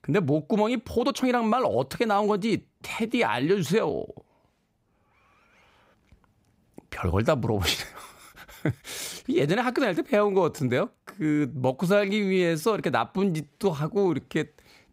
근데 목구멍이 포도청이란 말 어떻게 나온 건지 테디 알려주세요 별걸 다 물어보시네요 예전에 학교 다닐 때 배운 것 같은데요. 그, 먹고 살기 위해서 이렇게 나쁜 짓도 하고, 이렇게